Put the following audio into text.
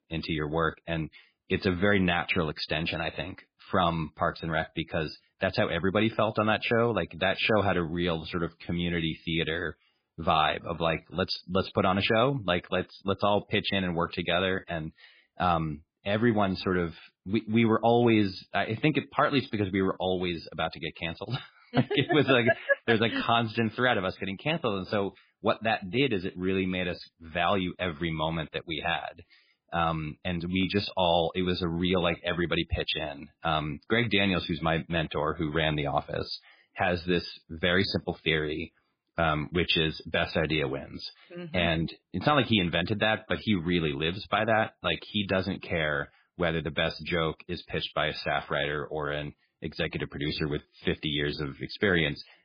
into your work. and it's a very natural extension, I think, from Parks and Rec because that's how everybody felt on that show. Like that show had a real sort of community theater vibe of like, let's let's put on a show. like let's let's all pitch in and work together. And um, everyone sort of we we were always I think it partly it's because we were always about to get canceled. like it was like there's a constant threat of us getting canceled. And so what that did is it really made us value every moment that we had. Um and we just all it was a real like everybody pitch in. Um Greg Daniels, who's my mentor who ran the office, has this very simple theory, um which is best idea wins. Mm-hmm. And it's not like he invented that, but he really lives by that. Like he doesn't care whether the best joke is pitched by a staff writer or an executive producer with fifty years of experience.